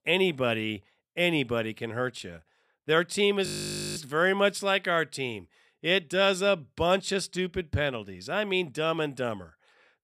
Anybody, anybody can hurt you. Their team is very much like our team. It does a bunch of stupid penalties. I mean, dumb and dumber.